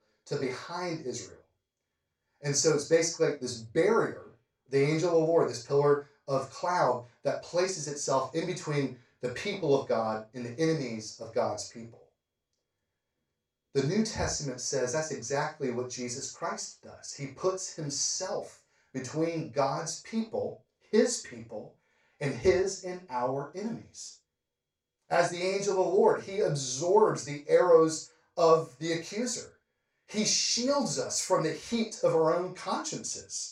to behind Israel. And so it's basically like this barrier, the angel of the Lord, this pillar of cloud that places itself in between the people of God and the enemies of God's people. The New Testament says that's exactly what Jesus Christ does. He puts himself between God's people, his people, and his and our enemies. As the angel of the Lord, he absorbs the arrows of the accuser. He shields us from the heat of our own consciences.